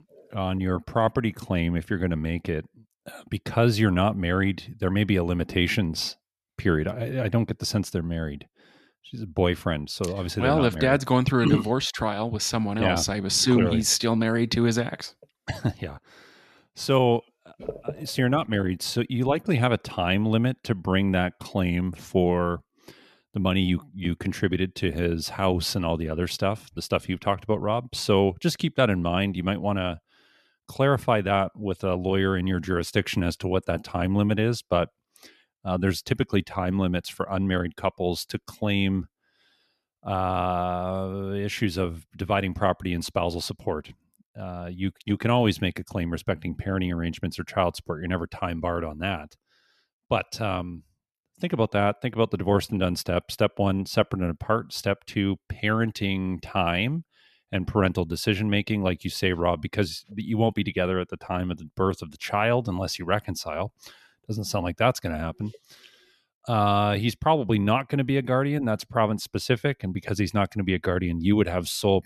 on your property claim if you're going to make it because you're not married there may be a limitations Period. I, I don't get the sense they're married. She's a boyfriend. So obviously, well, they're not if married. dad's going through a divorce trial with someone else, yeah, I assume clearly. he's still married to his ex. yeah. So, so you're not married. So you likely have a time limit to bring that claim for the money you, you contributed to his house and all the other stuff, the stuff you've talked about, Rob. So just keep that in mind. You might want to clarify that with a lawyer in your jurisdiction as to what that time limit is. But uh, there's typically time limits for unmarried couples to claim uh, issues of dividing property and spousal support. Uh, you you can always make a claim respecting parenting arrangements or child support. You're never time barred on that. But um, think about that. Think about the divorce and done step. Step one, separate and apart. Step two, parenting time and parental decision making. Like you say, Rob, because you won't be together at the time of the birth of the child unless you reconcile. Doesn't sound like that's going to happen. Uh, he's probably not going to be a guardian. That's province specific. And because he's not going to be a guardian, you would have sole